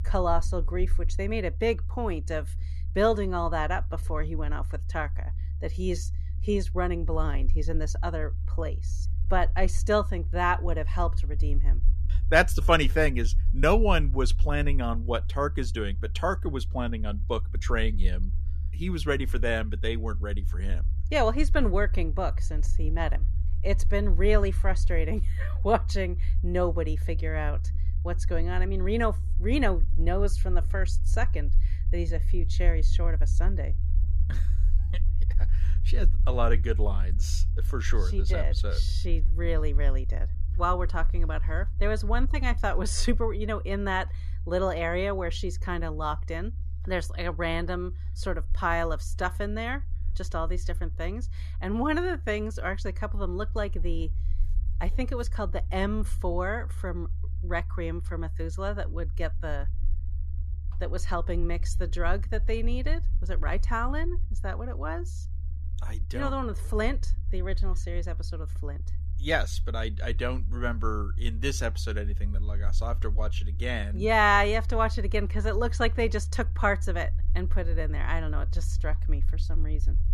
colossal grief, which they made a big point of building all that up before he went off with Tarka. That he's he's running blind. He's in this other place. But I still think that would have helped redeem him that's the funny thing is no one was planning on what Tarka is doing but tarka was planning on book betraying him he was ready for them but they weren't ready for him yeah well he's been working book since he met him it's been really frustrating watching nobody figure out what's going on i mean reno reno knows from the first second that he's a few cherries short of a sunday yeah, she had a lot of good lines for sure she in this did. episode she really really did. While we're talking about her, there was one thing I thought was super, you know, in that little area where she's kind of locked in. There's like a random sort of pile of stuff in there, just all these different things. And one of the things, or actually a couple of them, looked like the, I think it was called the M4 from Requiem for Methuselah that would get the, that was helping mix the drug that they needed. Was it Ritalin? Is that what it was? I don't. You know the one with Flint? The original series episode of Flint. Yes, but I I don't remember in this episode anything that Lagos. So I will have to watch it again. Yeah, you have to watch it again because it looks like they just took parts of it and put it in there. I don't know. It just struck me for some reason.